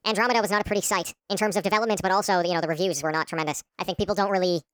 Andromeda was not a pretty sight in terms of development, but also the, you know the reviews were not tremendous. I think people don't really